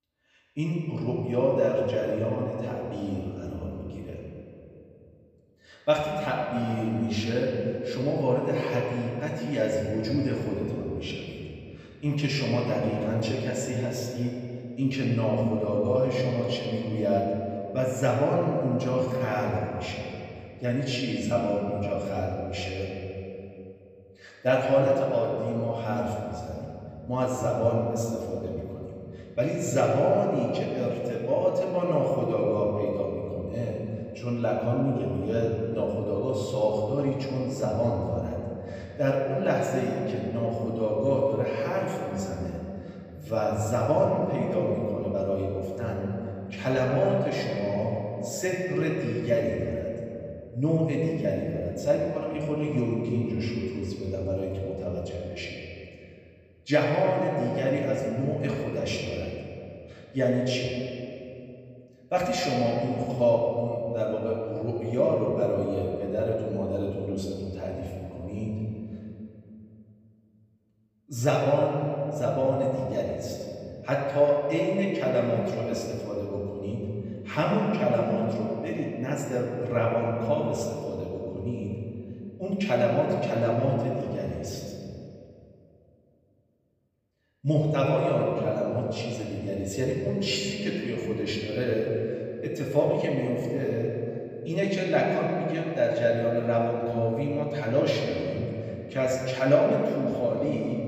رؤیا در جریان تعبیر قرار میگیره وقتی تعبیر میشه شما وارد حقیقتی از وجود خودتان میشوید اینکه شما دقیقا چه کسی هستید اینکه ناخداگاه شما چه میگوید و زبان اونجا خلق میشه یعنی چی زبان اونجا خلق میشه در حالت عادی ما حرف میزنیم ما از زبان استفاده میکنیم ولی زبانی که ارتباط با ناخداگاه پیدا میکنه چون لکان میگه میگه ناخداگاه ساختاری چون زبان دارد در اون لحظه ای که ناخداگاه داره حرف میزنه و زبان پیدا میکنه برای گفتن کلمات شما سحر دیگری دارد نوع دیگری دارد سعی میکنم یه خود یونگی اینجاش رو توضیح بدم برای اینکه متوجه بشید جهان دیگری از نوع خودش دارد یعنی چی؟ وقتی شما اون خواب اون در واقع رؤیا رو برای پدرتون مادرتون دوستتون تعریف میکنید زبان زبان دیگری است حتی عین کلمات رو استفاده بکنید همون کلمات رو برید نزد روانکاو استفاده بکنید اون کلمات کلمات دیگری است محتوای آن کلمات چیز دیگری است یعنی اون چیزی که توی خودش داره اتفاقی که میفته اینه که لکان میگه در جریان روانکاوی ما تلاش داریم که از کلام توخالی